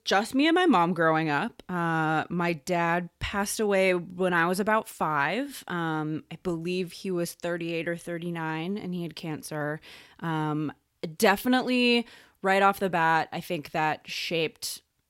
just me and my mom growing up. Uh my dad passed away when I was about 5. Um I believe he was 38 or 39 and he had cancer. Um definitely right off the bat, I think that shaped